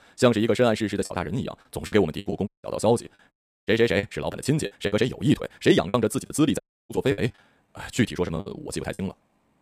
，像是一个深谙世事的小大人一样，总是给我们嘀咕公小道消息，谁谁谁是老板的亲戚，谁和谁有一腿，谁仰仗着自己的资历在作非为，唉，具体说什么我记不太清了